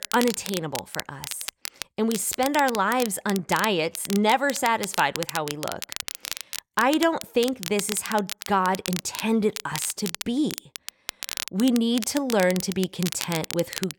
unattainable for us. And we spend our lives on diets, never satisfied with how we look. I don't think this is how God intended us to be. We need to learn to be content with who